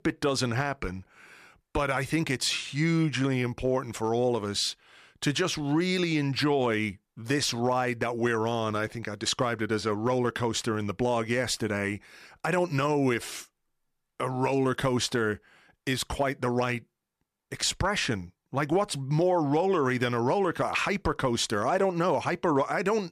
it doesn't happen. But I think it's hugely important for all of us to just really enjoy. This ride that we're on, I think I described it as a roller coaster in the blog yesterday. I don't know if a roller coaster is quite the right expression. Like, what's more rollery than a roller coaster? Hyper coaster. I don't know. Hyper. I don't.